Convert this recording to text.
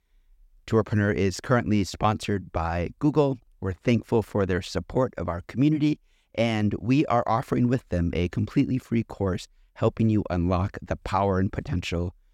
Tourpreneur is currently sponsored by Google. We're thankful for their support of our community, and we are offering with them a completely free course helping you unlock the power and potential